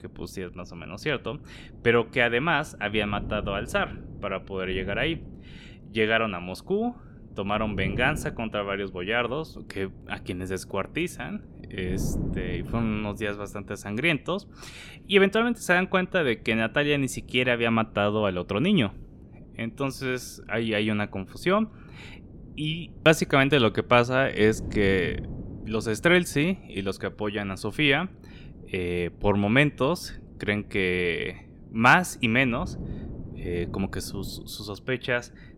que pues sí es más o menos cierto, pero que además habían matado al Zar para poder llegar ahí. Llegaron a Moscú, tomaron venganza contra varios boyardos que a quienes descuartizan. Este, y fueron unos días bastante sangrientos y eventualmente se dan cuenta de que Natalia ni siquiera había matado al otro niño. Entonces ahí hay una confusión y básicamente lo que pasa es que los sí y los que apoyan a Sofía, eh, por momentos creen que más y menos. Eh, como que sus, sus sospechas